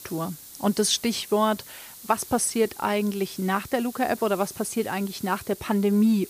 und das Stichwort, was passiert eigentlich nach der Luca-App oder was passiert eigentlich nach der Pandemie